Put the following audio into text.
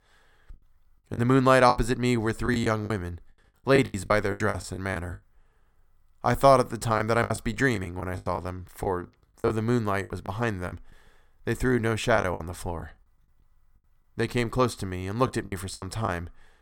In the moonlight opposite me were three young women, ladies by their dress and manner. I thought at the time that I must be dreaming when I saw them, for, though the moonlight was behind them, they threw no shadow on the floor. They came close to me and looked at me for some time.